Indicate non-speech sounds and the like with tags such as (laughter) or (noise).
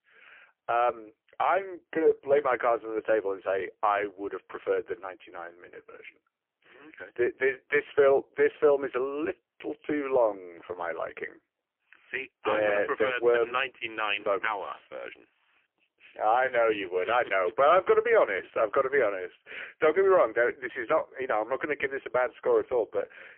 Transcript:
Um, I'm gonna lay my cards on the table and say I would have preferred the 99 minute version. Okay. The, this this film this film is a little too long for my liking. See, there, I would have preferred the ninety-nine moments. hour version. I know you would. I know, (laughs) but I've got to be honest. I've got to be honest. Don't get me wrong. This is not. You know, I'm not going to give this a bad score at all. But